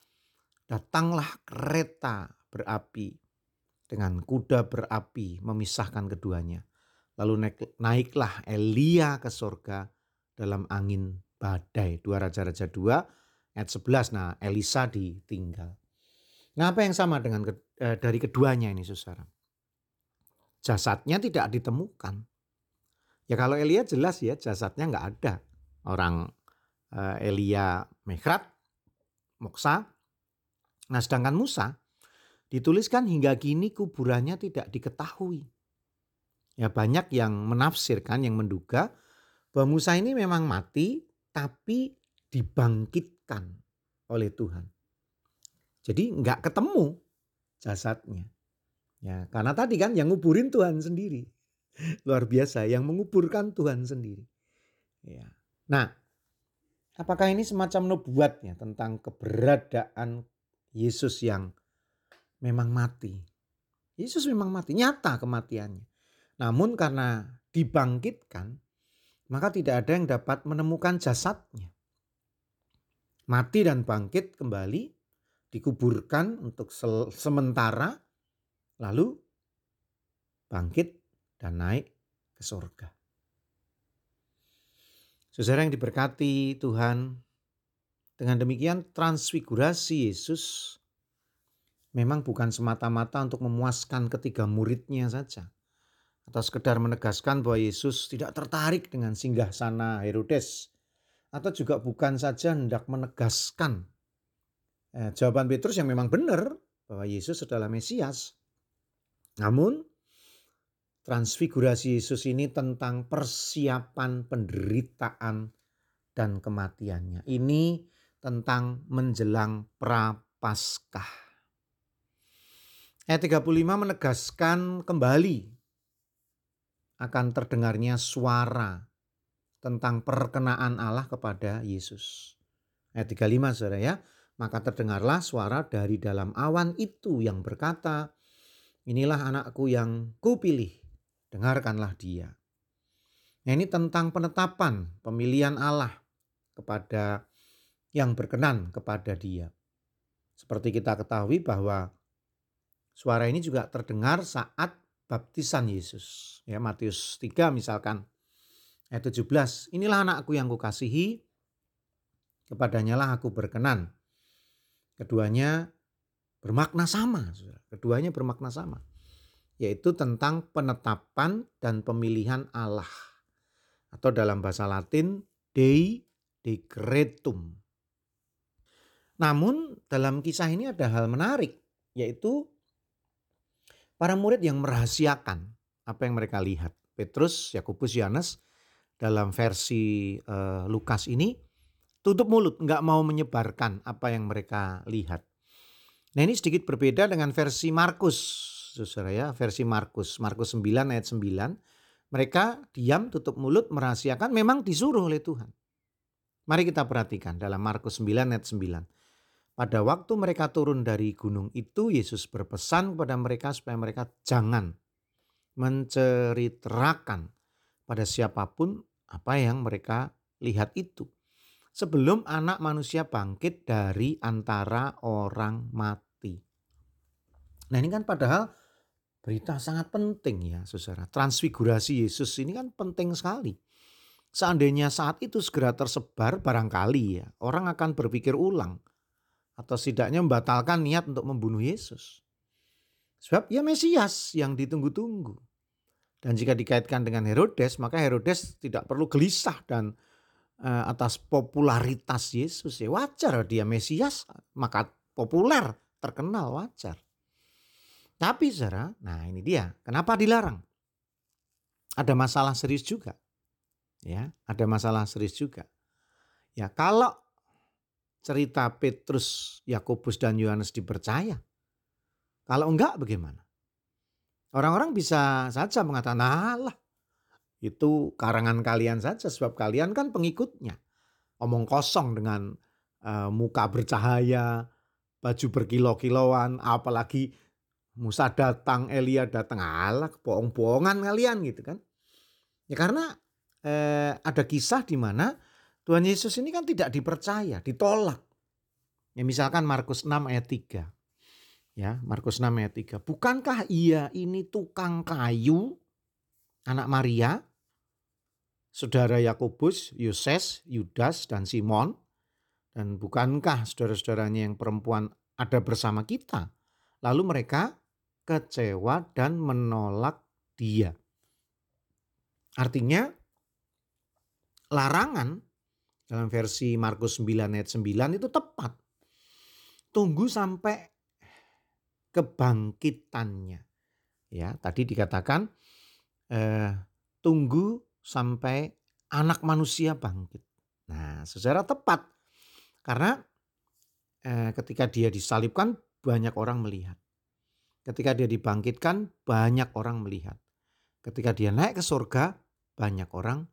datanglah kereta berapi dengan kuda berapi memisahkan keduanya. Lalu naik, naiklah Elia ke surga dalam angin badai. Dua raja-raja dua ayat sebelas nah Elisa ditinggal. Nah apa yang sama dengan dari keduanya ini susara? Jasadnya tidak ditemukan. Ya kalau Elia jelas ya jasadnya nggak ada orang uh, Elia Mekrat, moksa Nah sedangkan Musa dituliskan hingga kini kuburannya tidak diketahui ya banyak yang menafsirkan yang menduga bahwa Musa ini memang mati tapi dibangkitkan oleh Tuhan jadi nggak ketemu jasadnya ya karena tadi kan yang nguburin Tuhan sendiri luar biasa yang menguburkan Tuhan sendiri ya Nah, apakah ini semacam nubuatnya tentang keberadaan Yesus yang memang mati? Yesus memang mati, nyata kematiannya. Namun karena dibangkitkan, maka tidak ada yang dapat menemukan jasadnya. Mati dan bangkit kembali dikuburkan untuk sementara, lalu bangkit dan naik ke surga. Susara yang diberkati Tuhan. Dengan demikian transfigurasi Yesus memang bukan semata-mata untuk memuaskan ketiga muridnya saja. Atau sekedar menegaskan bahwa Yesus tidak tertarik dengan singgah sana Herodes. Atau juga bukan saja hendak menegaskan. Eh, jawaban Petrus yang memang benar bahwa Yesus adalah Mesias. Namun, Transfigurasi Yesus ini tentang persiapan penderitaan dan kematiannya. Ini tentang menjelang prapaskah. Ayat 35 menegaskan kembali akan terdengarnya suara tentang perkenaan Allah kepada Yesus. Ayat 35 saudara ya. Maka terdengarlah suara dari dalam awan itu yang berkata inilah anakku yang kupilih dengarkanlah dia. Nah, ini tentang penetapan pemilihan Allah kepada yang berkenan kepada dia. Seperti kita ketahui bahwa suara ini juga terdengar saat baptisan Yesus. Ya Matius 3 misalkan ayat 17. Inilah anakku yang kukasihi, kepadanyalah aku berkenan. Keduanya bermakna sama. Keduanya bermakna sama yaitu tentang penetapan dan pemilihan Allah. Atau dalam bahasa Latin Dei decretum. Namun dalam kisah ini ada hal menarik yaitu para murid yang merahasiakan apa yang mereka lihat. Petrus, Yakobus, Yohanes dalam versi uh, Lukas ini tutup mulut, nggak mau menyebarkan apa yang mereka lihat. Nah, ini sedikit berbeda dengan versi Markus ya, versi Markus Markus 9 ayat 9 mereka diam tutup mulut merahasiakan memang disuruh oleh Tuhan. Mari kita perhatikan dalam Markus 9 ayat 9. Pada waktu mereka turun dari gunung itu Yesus berpesan kepada mereka supaya mereka jangan menceritakan pada siapapun apa yang mereka lihat itu sebelum anak manusia bangkit dari antara orang mati. Nah ini kan padahal Berita sangat penting ya, saudara. Transfigurasi Yesus ini kan penting sekali. Seandainya saat itu segera tersebar, barangkali ya orang akan berpikir ulang atau setidaknya membatalkan niat untuk membunuh Yesus. Sebab ia Mesias yang ditunggu-tunggu. Dan jika dikaitkan dengan Herodes, maka Herodes tidak perlu gelisah dan uh, atas popularitas Yesus. Ya, wajar dia Mesias, maka populer, terkenal, wajar. Tapi Zara, nah ini dia, kenapa dilarang? Ada masalah serius juga, ya. Ada masalah serius juga, ya. Kalau cerita Petrus, Yakobus, dan Yohanes dipercaya, kalau enggak, bagaimana? Orang-orang bisa saja mengatakan hal itu karangan kalian saja, sebab kalian kan pengikutnya omong kosong dengan uh, muka bercahaya, baju berkilau-kilauan, apalagi. Musa datang, Elia datang, ala kebohong bohongan kalian gitu kan. Ya karena eh, ada kisah di mana Tuhan Yesus ini kan tidak dipercaya, ditolak. Ya misalkan Markus 6 ayat 3. Ya Markus 6 ayat 3. Bukankah ia ini tukang kayu anak Maria, saudara Yakobus, Yuses, Yudas dan Simon? Dan bukankah saudara-saudaranya yang perempuan ada bersama kita? Lalu mereka Kecewa dan menolak dia, artinya larangan dalam versi Markus 9, 9 itu tepat. Tunggu sampai kebangkitannya, ya. Tadi dikatakan, eh, "tunggu sampai anak manusia bangkit." Nah, secara tepat karena eh, ketika dia disalibkan, banyak orang melihat. Ketika dia dibangkitkan, banyak orang melihat. Ketika dia naik ke surga, banyak orang